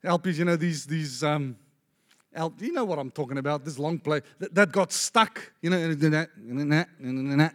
LPs, you know, these these um you know what I'm talking about? This long play that, that got stuck. You know,